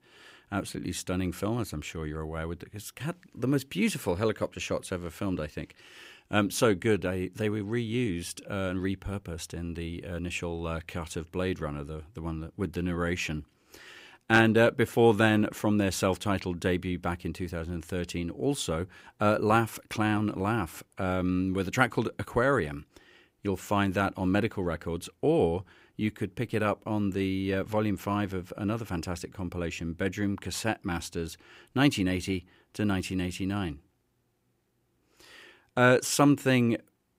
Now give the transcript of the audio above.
Absolutely stunning film, as I'm sure you're aware. With it, it's had the most beautiful helicopter shots ever filmed, I think. Um, so good, they, they were reused uh, and repurposed in the initial uh, cut of Blade Runner, the, the one that, with the narration. And uh, before then, from their self titled debut back in 2013, also uh, Laugh, Clown, Laugh, um, with a track called Aquarium. You'll find that on medical records, or you could pick it up on the uh, volume five of another fantastic compilation, Bedroom Cassette Masters, 1980 to 1989. Uh, something